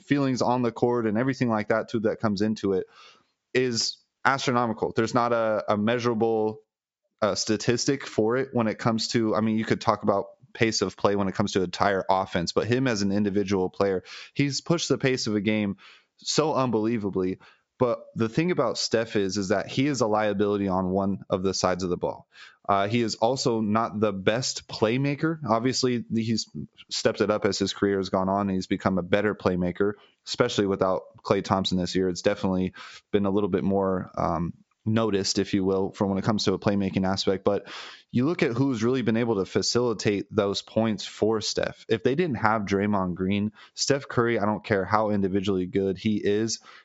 feelings on the court and everything like that, too, that comes into it is astronomical. There's not a, a measurable. Statistic for it when it comes to, I mean, you could talk about pace of play when it comes to entire offense, but him as an individual player, he's pushed the pace of a game so unbelievably. But the thing about Steph is, is that he is a liability on one of the sides of the ball. uh He is also not the best playmaker. Obviously, he's stepped it up as his career has gone on. And he's become a better playmaker, especially without Clay Thompson this year. It's definitely been a little bit more. Um, Noticed, if you will, from when it comes to a playmaking aspect, but you look at who's really been able to facilitate those points for Steph. If they didn't have Draymond Green, Steph Curry, I don't care how individually good he is,